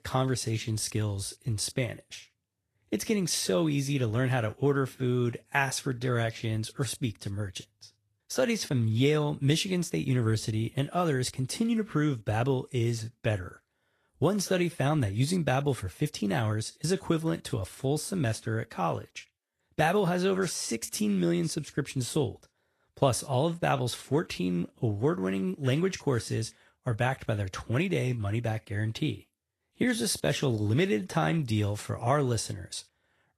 conversation skills in Spanish. It's getting so easy to learn how to order food, ask for directions, or speak to merchants. Studies from Yale, Michigan State University, and others continue to prove Babel is better. One study found that using Babel for 15 hours is equivalent to a full semester at college. Babel has over 16 million subscriptions sold. Plus, all of Babel's 14 award-winning language courses are backed by their 20-day money-back guarantee. Here's a special limited-time deal for our listeners.